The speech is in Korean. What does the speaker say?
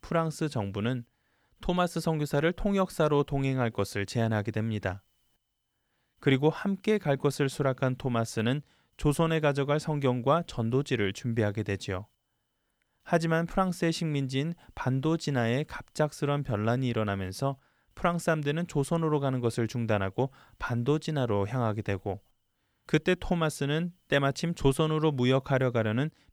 프랑스 정부는 토마스 선교사를 통역사로 동행할 것을 제안하게 됩니다. 그리고 함께 갈 것을 수락한 토마스는 조선에 가져갈 성경과 전도지를 준비하게 되죠. 하지만 프랑스의 식민지인 반도진나에갑작스런 변란이 일어나면서 프랑스 함대는 조선으로 가는 것을 중단하고 반도진나로 향하게 되고 그때 토마스는 때마침 조선으로 무역하려 가려는